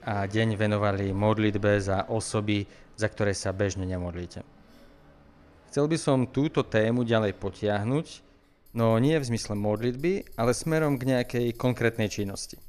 a deň venovali modlitbe za osoby, za ktoré sa bežne nemodlíte. Chcel by som túto tému ďalej potiahnuť, no nie v zmysle modlitby, ale smerom k nejakej konkrétnej činnosti.